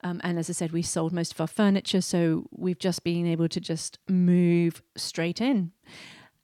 Um, and as I said, we sold most of our furniture, so we've just been able to just move straight in.